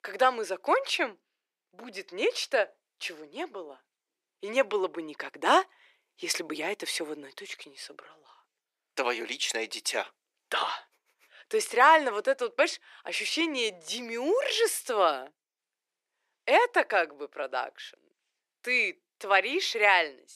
когда мы закончим, будет нечто, чего не было, и не было бы никогда, если бы я это все в одной точке не собрала. Твое личное дитя. Да. То есть реально вот это вот, понимаешь, ощущение демиуржества, это как бы продакшн. Ты творишь